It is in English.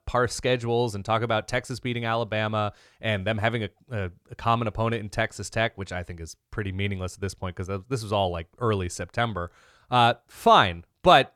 parse schedules and talk about Texas beating Alabama and them having a, a, a common opponent in Texas Tech, which I think is pretty meaningless at this point because this was all like early September. Uh, fine, but